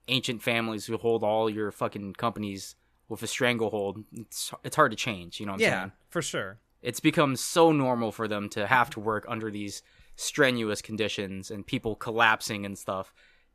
ancient families who hold all your fucking companies with a stranglehold it's, it's hard to change you know what i'm yeah, saying for sure it's become so normal for them to have to work under these strenuous conditions and people collapsing and stuff